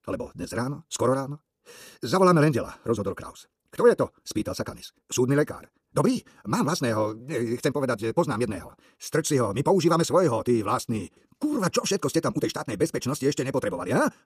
Alebo dnes ráno? Skoro ráno? Zavoláme Lendela, rozhodol Kraus. Kto je to? spýtal sa Kanis. Súdny lekár. Dobrý, Mám vlastného, chcem povedať, poznám jedného. Strč si ho, my používame svojho, ty vlastný. Kurva, čo všetko ste tam u tej štátnej bezpečnosti ešte nepotrebovali, ha?